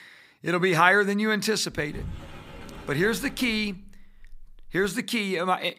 it'll be higher than you anticipated. But here's the key. Here's the key. Am